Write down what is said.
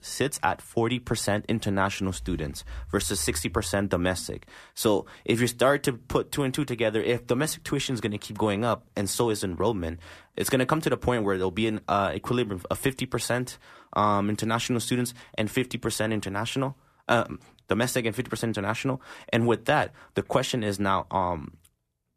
sits at 40% international students versus 60% domestic. So if you start to put two and two together, if domestic tuition is going to keep going up and so is enrollment, it's going to come to the point where there'll be an uh, equilibrium of 50% um, international students and 50% international, um, domestic and 50% international. And with that, the question is now um,